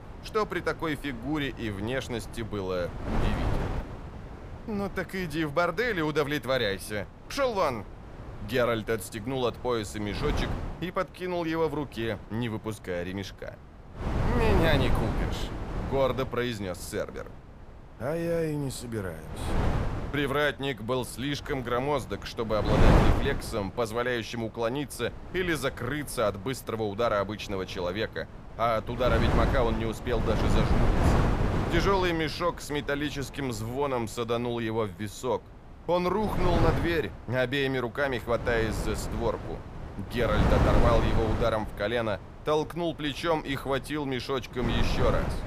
что при такой фигуре и внешности было удивительно. «Ну так иди в бордели, удовлетворяйся. Пшел вон!» Геральт отстегнул от пояса мешочек и подкинул его в руке, не выпуская ремешка. «Меня не купишь». — гордо произнес сервер. — А я и не собираюсь. Привратник был слишком громоздок, чтобы обладать рефлексом, позволяющим уклониться или закрыться от быстрого удара обычного человека. А от удара ведьмака он не успел даже зажмуриться. Тяжелый мешок с металлическим звоном саданул его в висок. Он рухнул на дверь, обеими руками хватаясь за створку. Геральт оторвал его ударом в колено, толкнул плечом и хватил мешочком еще раз.